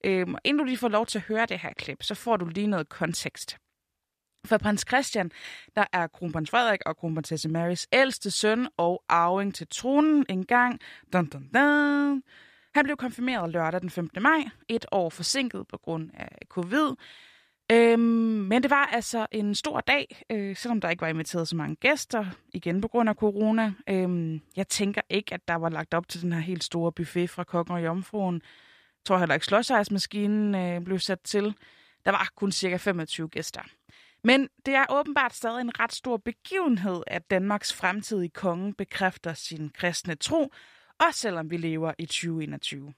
Inden du lige får lov til at høre det her klip, så får du lige noget kontekst. For prins Christian, der er kronprins Frederik og kronprinsesse Marys ældste søn og arving til tronen engang. Han blev konfirmeret lørdag den 5. maj, et år forsinket på grund af covid Øhm, men det var altså en stor dag, øh, selvom der ikke var inviteret så mange gæster, igen på grund af corona. Øh, jeg tænker ikke, at der var lagt op til den her helt store buffet fra kokken og jomfruen. Jeg tror heller ikke, at øh, blev sat til. Der var kun ca. 25 gæster. Men det er åbenbart stadig en ret stor begivenhed, at Danmarks fremtidige konge bekræfter sin kristne tro, også selvom vi lever i 2021.